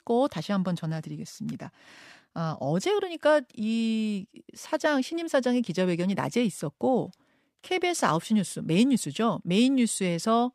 다시 한번 전화드리겠습니다. 아, 어제 그러니까 이 사장 신임 사장의 기자회견이 낮에 있었고 KBS 아홉시 뉴스, 메인 뉴스죠. 메인 뉴스에서